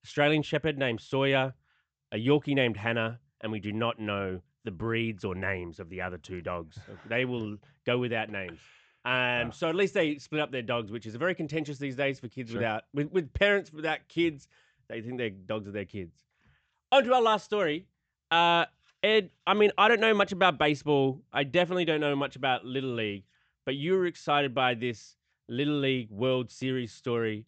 Australian Shepherd named Sawyer, a Yorkie named Hannah, and we do not know the breeds or names of the other two dogs. They will go without names. Um, yeah. So at least they split up their dogs, which is very contentious these days for kids sure. without with, with parents without kids. They think their dogs are their kids. On to our last story, uh, Ed. I mean, I don't know much about baseball. I definitely don't know much about Little League. But you were excited by this Little League World Series story.